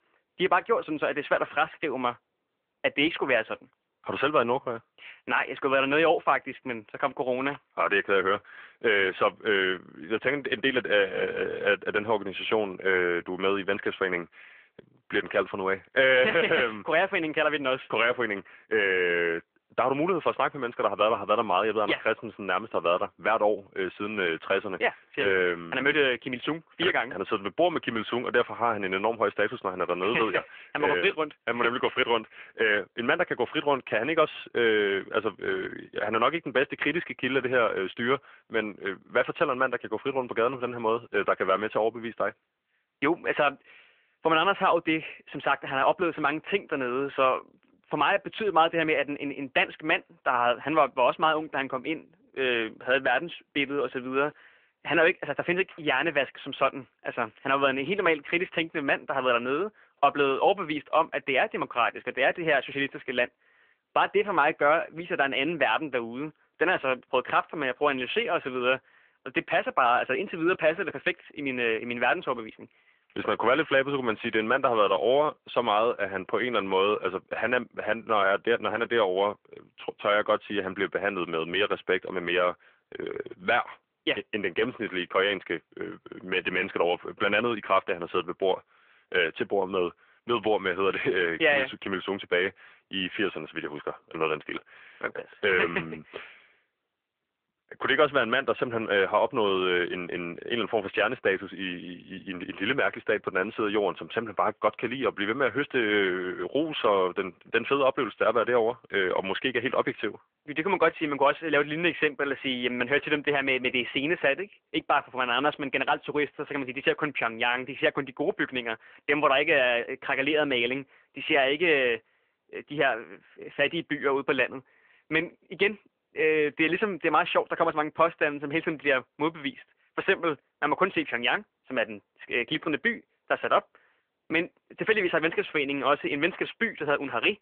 de har bare gjort sådan så, at det er svært at fraskrive mig, at det ikke skulle være sådan. Har du selv været i Nordkorea? Nej, jeg skulle være noget i år faktisk, men så kom corona. Ja, ah, det er jeg ked af at høre. Æh, så øh, jeg tænker, en del af, af, af, af, den her organisation, øh, du er med i, Venskabsforeningen, bliver den kaldt for nu af. Koreaforeningen kalder vi den også. Koreaforeningen. Øh, der har du mulighed for at snakke med mennesker, der har været der, har været der meget. Jeg ved Anders ja. Christensen nærmest har været der hvert år øh, siden øh, 60'erne. Ja, Æm, han har mødt Kim Il Sung fire at, gange. Han har siddet ved bord med Kim Il Sung, og derfor har han en enorm høj status, når han er der ved jeg. han må æh, gå frit rundt. Han må nemlig gå frit rundt. Æ, en mand, der kan gå frit rundt, kan han ikke også? Øh, altså, øh, han er nok ikke den bedste kritiske kilde af det her øh, styre, men øh, hvad fortæller en mand, der kan gå frit rundt på gaden på den her måde, øh, der kan være med til at overbevise dig? Jo, altså for man Anders har jo det, som sagt, at han har oplevet så mange ting dernede, så for mig betyder meget det her med, at en, en dansk mand, der havde, han var, var, også meget ung, da han kom ind, øh, havde et verdensbillede og så videre. Han er jo ikke, altså, der findes ikke hjernevask som sådan. Altså, han har jo været en helt normalt kritisk tænkende mand, der har været dernede, og blevet overbevist om, at det er demokratisk, og det er det her socialistiske land. Bare det for mig gør viser, at der er en anden verden derude. Den har altså prøvet kræfter med, at jeg prøver at analysere osv., og, og det passer bare, altså indtil videre passer det perfekt i min, i min verdensoverbevisning. Hvis man kunne være lidt flappet, så kunne man sige, at det er en mand, der har været derovre så meget, at han på en eller anden måde, altså han, er, han når, jeg er der, når han er derovre, tør, tør jeg godt sige, at han bliver behandlet med mere respekt og med mere øh, værd yeah. end den gennemsnitlige koreanske øh, med det menneske derovre, blandt andet i kraft af, at han har siddet ved bord, øh, til bord med, ved bord med, hedder det, øh, Kim Il-sung yeah, yeah. tilbage i 80'erne, så vidt jeg husker, eller noget af den stil. Okay, Kunne det ikke også være en mand, der simpelthen øh, har opnået øh, en, en, en, en eller anden form for stjernestatus i, i, i en, en lille mærkelig stat på den anden side af jorden, som simpelthen bare godt kan lide at blive ved med at høste øh, ros og den, den fede oplevelse, der er at være derovre, øh, og måske ikke er helt objektiv? Det kan man godt sige. Man kunne også lave et lignende eksempel og sige, at man hører til dem det her med, med det scenesat. Ikke? ikke bare for, for man andres, men generelt turister, så kan man sige, de ser kun Pyongyang. De ser kun de gode bygninger. Dem, hvor der ikke er krakalerede maling. De ser ikke de her fattige byer ude på landet. Men igen... Det er ligesom, det er meget sjovt, der kommer så mange påstande, som hele tiden bliver modbevist. For eksempel, man må kun se Pyongyang, som er den glitrende by, der er sat op. Men tilfældigvis har Venskabsforeningen også en venskabsby, der hedder Unhari,